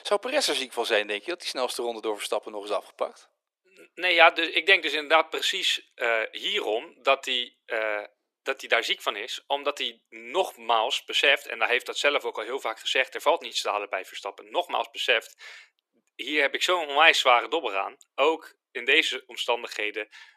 Zou Perez er ziek van zijn, denk je, dat die snelste ronde door Verstappen nog eens afgepakt? Nee, ja, dus ik denk dus inderdaad precies uh, hierom dat hij, uh, dat hij daar ziek van is, omdat hij nogmaals beseft en hij heeft dat zelf ook al heel vaak gezegd er valt niet halen bij Verstappen nogmaals beseft. Hier heb ik zo'n onwijs zware dobber aan. Ook in deze omstandigheden